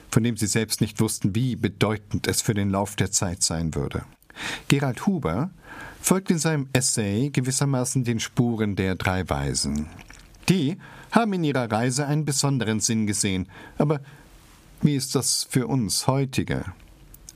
von dem sie selbst nicht wussten, wie bedeutend es für den Lauf der Zeit sein würde. Gerald Huber folgt in seinem Essay gewissermaßen den Spuren der drei Weisen. Die haben in ihrer Reise einen besonderen Sinn gesehen. Aber wie ist das für uns heutige?